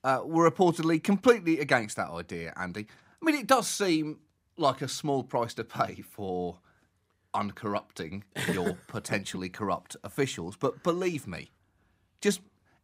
were reportedly completely against that idea, Andy. I mean, it does seem like a small price to pay for uncorrupting your potentially corrupt officials, but believe me, just